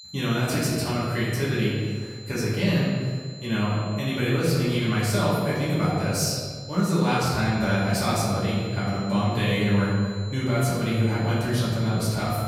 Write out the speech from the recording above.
you know and that takes a ton of creativity because again, you know anybody listening even myself i think about this when is the last time that i saw somebody having a bum day or knew about somebody who ha- went through something that was tough